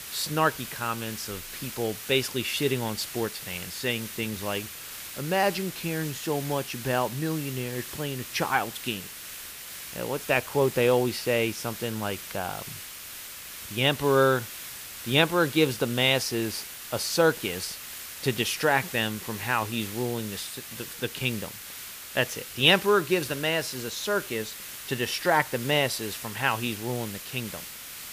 snarky comments of people basically shitting on sports fans, saying things like, "Imagine caring so much about millionaires playing a child's game." What's that quote they always say? Something like, um, "The emperor, the emperor gives the masses a circus to distract them from how he's ruling the the, the kingdom." That's it. The emperor gives the masses a circus. To distract the masses from how he's ruling the kingdom,